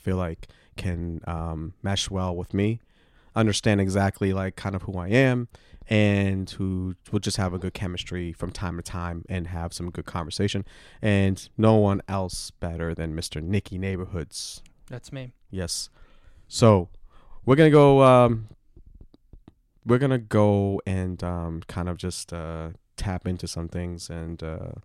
feel like can um mesh well with me understand exactly like kind of who i am and who will just have a good chemistry from time to time and have some good conversation and no one else better than mr nicky neighborhoods that's me yes so we're gonna go um, we're gonna go and um, kind of just uh tap into some things and